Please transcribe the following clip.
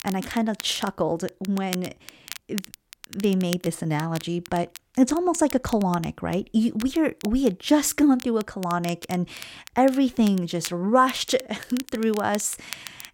and i kind of chuckled when th- they made this analogy but it's almost like a colonic right we are we had just gone through a colonic and everything just rushed through us